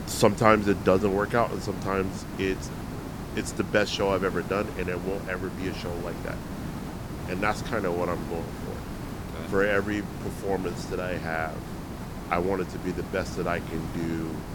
sometimes it doesn't work out, and sometimes it's. It's the best show I've ever done, and it won't ever be a show like that. Mm. And that's kind of what I'm going for. Okay. For every performance that I have, I want it to be the best that I can do,